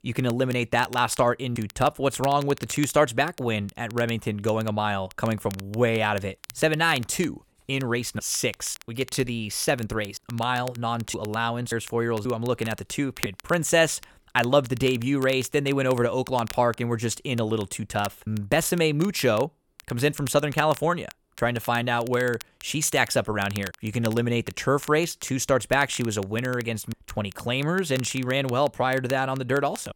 you can eliminate that last start into tough what's wrong with the two starts back win at remington going a mile coming from way out of it 7-9-2 in race six we get to the seventh race a mile non-2 allowance there's four year olds who i'm looking at the two princess i love the debut race then they went over to Oaklawn park and we're just in a little too tough besame mucho comes in from southern california trying to find out where she stacks up around here you can eliminate the turf race two starts back she was a winner against 20 claimers and she ran well prior to that on the dirt also